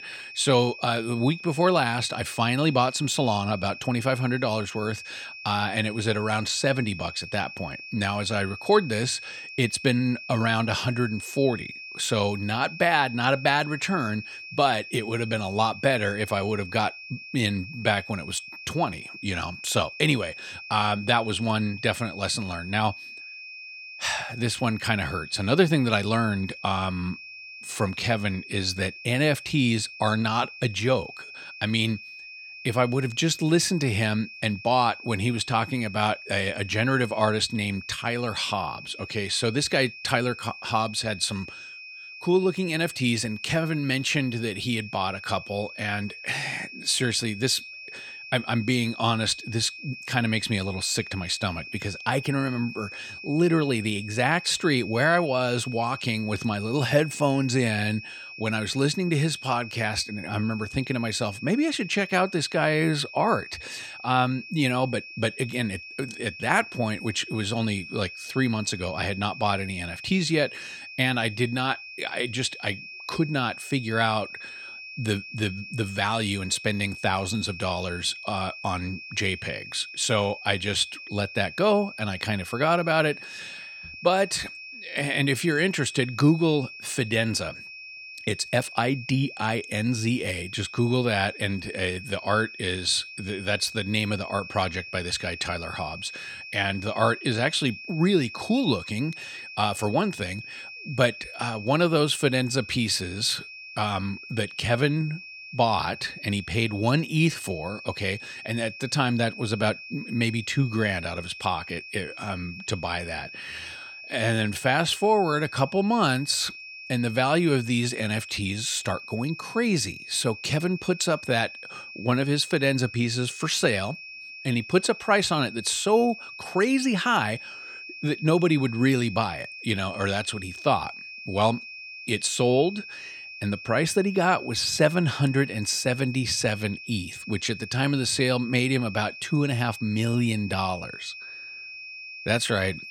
so uh, the week before last i finally bought some Solana about 2500 dollars worth uh, and it was at around 70 bucks at that point now as i record this it's been around 140 so not bad not a bad return but it would have been a lot better if i would have got in back when it was 20 you know so anyway um, that was one definite lesson learned now this one kind of hurts. Another thing that I learned um, from Kevin is that NFTs are not a joke. I mean, if I would have just listened to him and bought when he was talking about a, a generative artist named Tyler Hobbs. Okay, so this guy, Tyler Ho- Hobbs, had some cool looking NFTs, and Kevin mentioned that he had bought a couple. And seriously, this. I'm being honest. This kind of makes me a little sick to my stomach because I can remember literally the exact street where I was walking with my little headphones in when I was listening to his podcast, and I remember thinking to myself, maybe I should check out this guy's art, um, you know. But but again, at, at that point, which was only like three months ago, I had not bought any NFTs yet, and I did not. I just I could not figure out. The, the the value in spending thousands of dollars uh, on JPEGs. So I just let that go, and I kind of forgot about it. But and if you're interested, Google Fidenza. It's F I D I N Z A. Just Google that, and uh, the art is the, that's the name of the art project by this guy Tyler Hobbs, and the art is actually really cool looking, uh, for one thing. But uh, one of those Fidenza pieces. Um, that Kevin bought, and he paid one ETH for. Okay, and at the time, that was about maybe two grand out of his pocket um, to buy that. And then fast forward a couple months, and the value of these NFTs start going crazy. So Kevin puts up that one of his Fidenza pieces for sale, and he puts a price on it that's so crazy high that nobody would really buy it. You know, or that's what he thought. Well, it sold. And the price that he got was seven hundred and seventy-seven ETH, which at the time of the sale made him about two and a half million dollars. That's right,